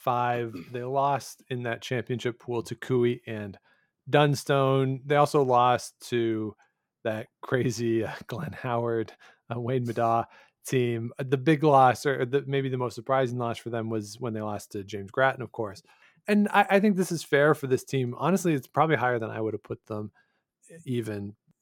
five. They lost in that championship pool to Cooey and Dunstone, they also lost to that crazy uh, Glenn Howard, uh, Wayne mada team. The big loss, or the, maybe the most surprising loss for them, was when they lost to James Grattan, of course. And I, I think this is fair for this team. Honestly, it's probably higher than I would have put them even.